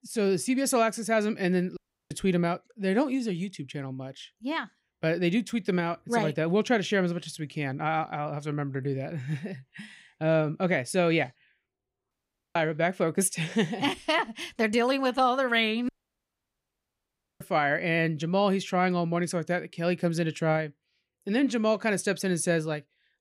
so the CBS Alexis has them, and then a they tweet them out. They don't use their YouTube channel much. Yeah. But they do tweet them out. And stuff right. like that. We'll try to share them as much as we can. I'll, I'll have to remember to do that. um, okay, so yeah. Lyra, back focused. they're dealing with all the rain. their fire. And Jamal, he's trying all morning, so like that. Kelly comes in to try. And then Jamal kind of steps in and says, like,